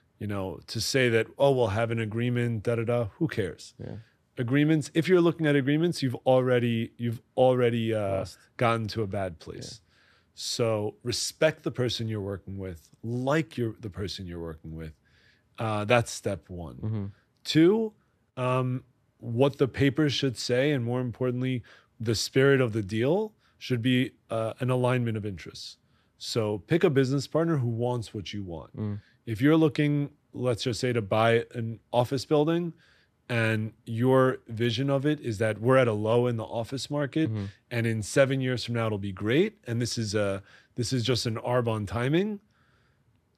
You know, to say that oh, we'll have an agreement, da da da. Who cares? Yeah. Agreements. If you're looking at agreements, you've already you've already uh, gotten to a bad place. Yeah. So respect the person you're working with, like you're the person you're working with. Uh, that's step one. Mm-hmm. Two, um, what the papers should say, and more importantly, the spirit of the deal should be uh, an alignment of interests. So pick a business partner who wants what you want. Mm. If you're looking, let's just say to buy an office building and your vision of it is that we're at a low in the office market mm-hmm. and in 7 years from now it'll be great and this is a this is just an arbon timing.